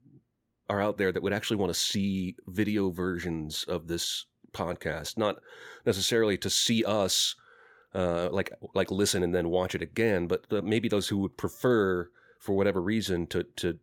are out there that would actually want to see video versions of this podcast—not necessarily to see us uh, like like listen and then watch it again, but the, maybe those who would prefer. For whatever reason, to, to